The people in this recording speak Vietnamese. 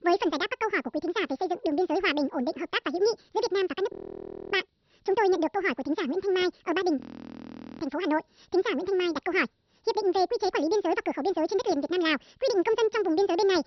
với phần giải đáp các câu hỏi của quý thính giả về xây dựng đường biên giới hòa bình, ổn định, hợp tác và hữu nghị giữa Việt Nam và các nước bạn. Chúng tôi nhận được câu hỏi của thính giả Nguyễn Thanh Mai ở Ba Đình, thành phố Hà Nội. Thính giả Nguyễn Thanh Mai đặt câu hỏi: Hiệp định về quy chế quản lý biên giới và cửa khẩu biên giới trên đất liền Việt Nam Lào quy định công dân trong vùng biên giới bên này